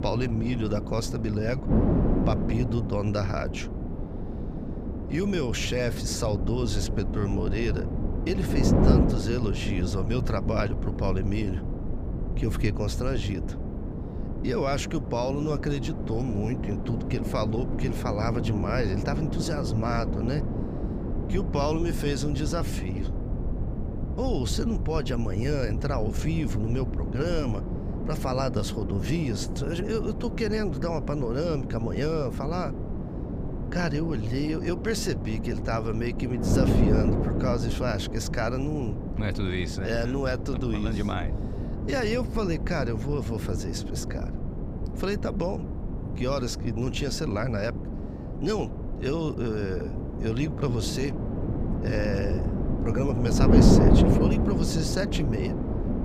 Paulo Emílio da Costa Bilego, papido do dono da rádio. E o meu chefe, saudoso, inspetor Moreira, ele fez tantos elogios ao meu trabalho para o Paulo Emílio, que eu fiquei constrangido. E eu acho que o Paulo não acreditou muito em tudo que ele falou, porque ele falava demais, ele estava entusiasmado, né? que o Paulo me fez um desafio. Ou oh, você não pode amanhã entrar ao vivo no meu programa para falar das rodovias. Eu, eu tô querendo dar uma panorâmica amanhã, falar Cara, eu olhei, eu, eu percebi que ele tava meio que me desafiando por causa de, ah, acho que esse cara não. Não é tudo isso, né? É, não é tudo falando isso. falando demais. E aí eu falei, cara, eu vou eu vou fazer isso para esse cara. Falei, tá bom. Que horas que não tinha celular na época. Não, eu eu, eu ligo para você, o é, programa começava às sete ele falou ligo para vocês sete e meia